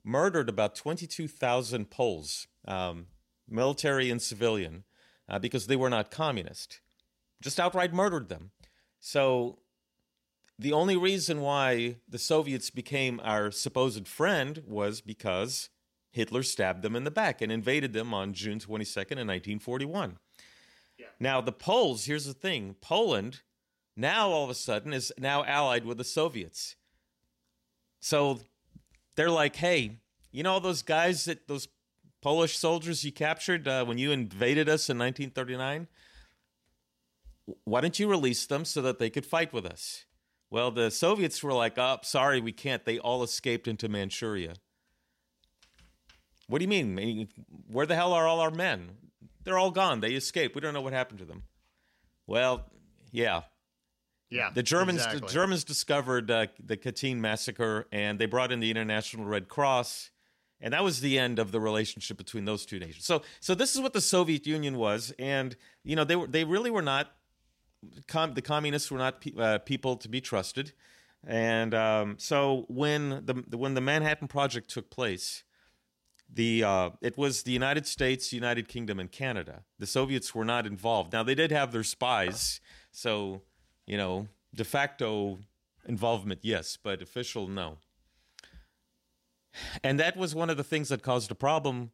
murdered about 22,000 Poles, um, military and civilian, uh, because they were not communist. Just outright murdered them. So the only reason why the Soviets became our supposed friend was because Hitler stabbed them in the back and invaded them on June 22nd in 1941. Yeah. Now the Poles, here's the thing, Poland now all of a sudden is now allied with the Soviets. So... They're like, hey, you know all those guys, that those Polish soldiers you captured uh, when you invaded us in 1939? Why don't you release them so that they could fight with us? Well, the Soviets were like, oh, sorry, we can't. They all escaped into Manchuria. What do you mean? Where the hell are all our men? They're all gone. They escaped. We don't know what happened to them. Well, yeah. Yeah. The Germans exactly. the Germans discovered uh, the Katyn massacre and they brought in the International Red Cross and that was the end of the relationship between those two nations. So so this is what the Soviet Union was and you know they were they really were not com- the communists were not pe- uh, people to be trusted. And um, so when the, the when the Manhattan project took place the uh, it was the United States, United Kingdom and Canada. The Soviets were not involved. Now they did have their spies. So you know de facto involvement yes but official no and that was one of the things that caused a problem